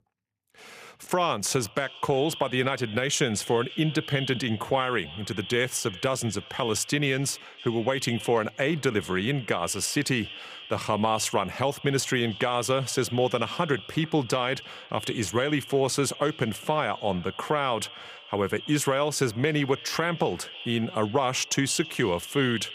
France has backed calls by the United Nations for an independent inquiry into the deaths of dozens of Palestinians who were waiting for an aid delivery in Gaza City. The Hamas run health ministry in Gaza says more than 100 people died after Israeli forces opened fire on the crowd. However, Israel says many were trampled in a rush to secure food.